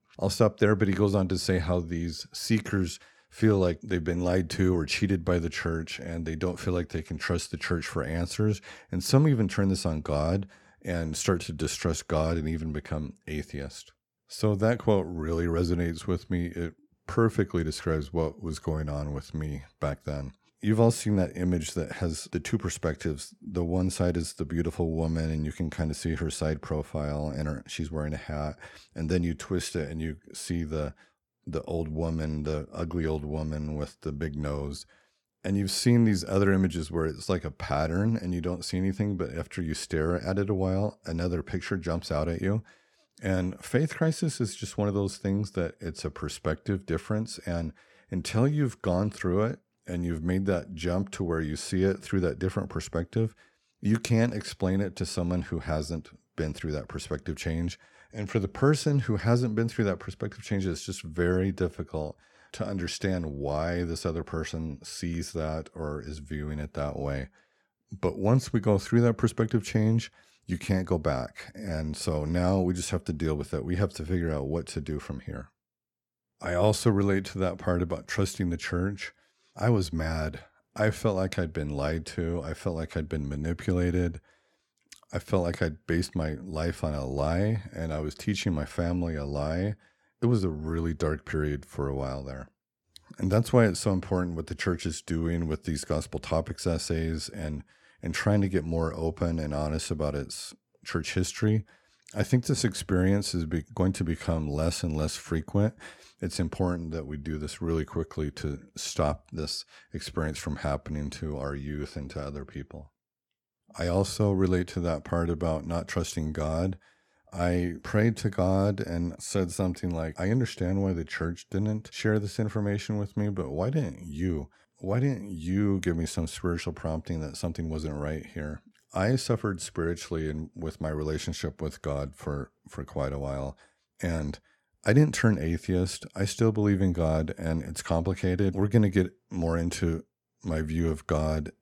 I'll stop there, but he goes on to say how these seekers feel like they've been lied to or cheated by the church and they don't feel like they can trust the church for answers. And some even turn this on God and start to distrust God and even become atheist. So that quote really resonates with me. It perfectly describes what was going on with me back then. You've all seen that image that has the two perspectives, the one side is the beautiful woman and you can kind of see her side profile and her, she's wearing a hat and then you twist it and you see the the old woman, the ugly old woman with the big nose. And you've seen these other images where it's like a pattern and you don't see anything but after you stare at it a while another picture jumps out at you. And faith crisis is just one of those things that it's a perspective difference and until you've gone through it and you've made that jump to where you see it through that different perspective, you can't explain it to someone who hasn't been through that perspective change. And for the person who hasn't been through that perspective change, it's just very difficult to understand why this other person sees that or is viewing it that way. But once we go through that perspective change, you can't go back. And so now we just have to deal with it. We have to figure out what to do from here. I also relate to that part about trusting the church. I was mad. I felt like I'd been lied to. I felt like I'd been manipulated. I felt like I'd based my life on a lie and I was teaching my family a lie. It was a really dark period for a while there. And that's why it's so important what the church is doing with these gospel topics essays and, and trying to get more open and honest about its church history. I think this experience is be- going to become less and less frequent it's important that we do this really quickly to stop this experience from happening to our youth and to other people i also relate to that part about not trusting god i prayed to god and said something like i understand why the church didn't share this information with me but why didn't you why didn't you give me some spiritual prompting that something wasn't right here i suffered spiritually and with my relationship with god for for quite a while and I didn't turn atheist. I still believe in God and it's complicated. We're going to get more into my view of God